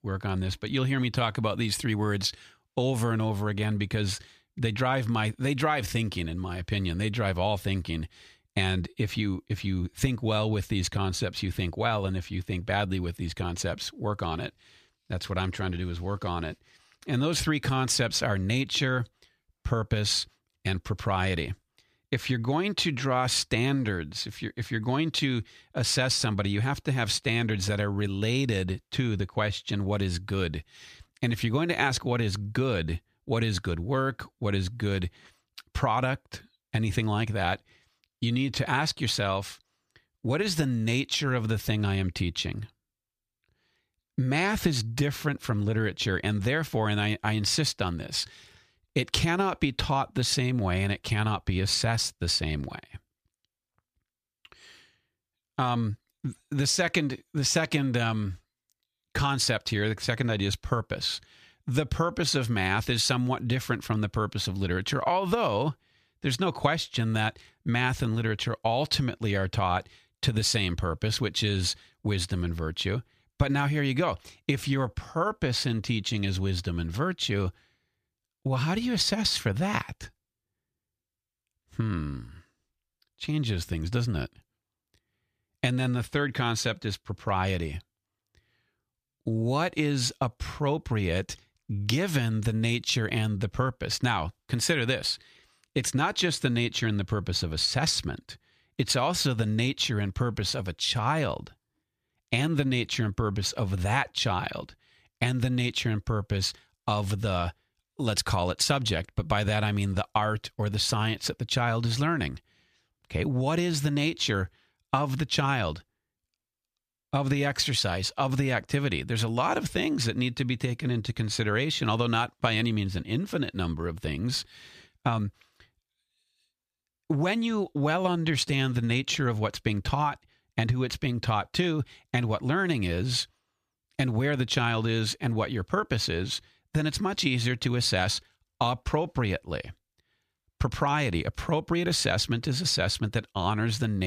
work on this but you'll hear me talk about these three words over and over again because they drive my they drive thinking in my opinion they drive all thinking and if you if you think well with these concepts you think well and if you think badly with these concepts work on it that's what i'm trying to do is work on it and those three concepts are nature purpose and propriety if you're going to draw standards if you if you're going to assess somebody you have to have standards that are related to the question what is good and if you're going to ask what is good what is good work, what is good product, anything like that? You need to ask yourself, what is the nature of the thing I am teaching? Math is different from literature and therefore, and I, I insist on this, it cannot be taught the same way and it cannot be assessed the same way. Um, the second the second um, concept here, the second idea is purpose. The purpose of math is somewhat different from the purpose of literature, although there's no question that math and literature ultimately are taught to the same purpose, which is wisdom and virtue. But now, here you go. If your purpose in teaching is wisdom and virtue, well, how do you assess for that? Hmm. Changes things, doesn't it? And then the third concept is propriety. What is appropriate? Given the nature and the purpose. Now, consider this. It's not just the nature and the purpose of assessment. It's also the nature and purpose of a child, and the nature and purpose of that child, and the nature and purpose of the, let's call it subject, but by that I mean the art or the science that the child is learning. Okay, what is the nature of the child? of the exercise, of the activity. There's a lot of things that need to be taken into consideration, although not by any means an infinite number of things. Um, when you well understand the nature of what's being taught and who it's being taught to and what learning is and where the child is and what your purpose is, then it's much easier to assess appropriately propriety appropriate assessment is assessment that honors the